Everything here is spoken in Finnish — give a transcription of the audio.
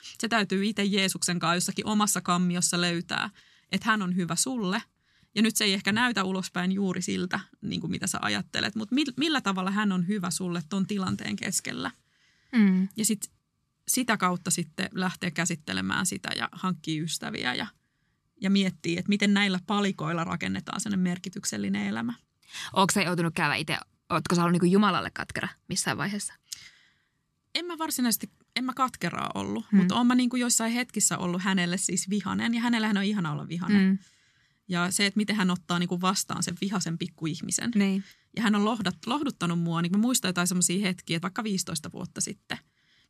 Se täytyy itse Jeesuksen kanssa jossakin omassa kammiossa löytää, että hän on hyvä sulle. Ja nyt se ei ehkä näytä ulospäin juuri siltä, niin kuin mitä sä ajattelet, mutta millä tavalla hän on hyvä sulle tuon tilanteen keskellä. Mm. Ja sitten sitä kautta sitten lähtee käsittelemään sitä ja hankkii ystäviä ja, ja miettii, että miten näillä palikoilla rakennetaan sen merkityksellinen elämä. Oletko sä joutunut käydä itse, ootko sä ollut Jumalalle katkera missään vaiheessa? En mä varsinaisesti, en mä katkeraa ollut, hmm. mutta oon mä niin joissain hetkissä ollut hänelle siis vihanen. Ja hänellä hän on ihana olla vihanen. Hmm. Ja se, että miten hän ottaa niin kuin vastaan sen vihasen pikkuihmisen. ihmisen. Ja hän on lohduttanut mua, niin mä muistan jotain sellaisia hetkiä, että vaikka 15 vuotta sitten.